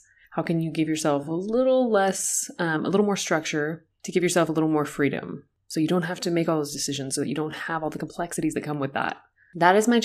how can you give yourself a little less um, a little more structure to give yourself a little more freedom so you don't have to make all those decisions so that you don't have all the complexities that come with that that is my